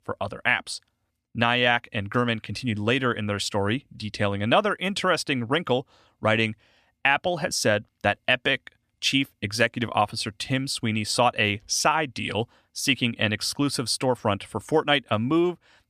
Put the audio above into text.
for other apps. Nyack and Gurman continued later in their story, detailing another interesting wrinkle, writing Apple has said that Epic. Chief Executive Officer Tim Sweeney sought a side deal, seeking an exclusive storefront for Fortnite, a move